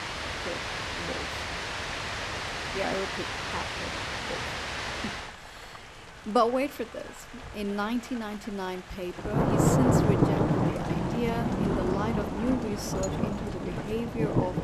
wolf. Yeah, I repeat, captive wolf. but wait for this in 1999 paper he since rejected the idea in the light of new research into the behavior of